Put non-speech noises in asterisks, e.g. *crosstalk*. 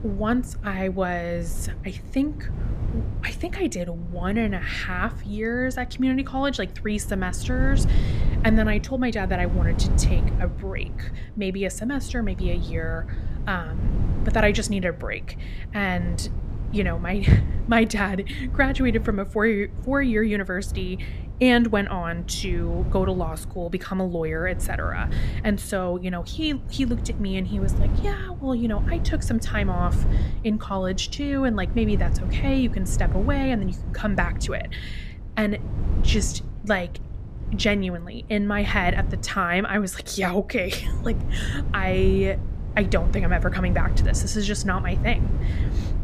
once I was I think I think I did one and a half years at community college like three semesters and then I told my dad that I wanted to take a break maybe a semester maybe a year um but that I just needed a break and you know my my dad graduated from a four year, four year university and went on to go to law school become a lawyer etc. and so you know he he looked at me and he was like yeah well you know i took some time off in college too and like maybe that's okay you can step away and then you can come back to it and just like genuinely in my head at the time i was like yeah okay *laughs* like i i don't think i'm ever coming back to this this is just not my thing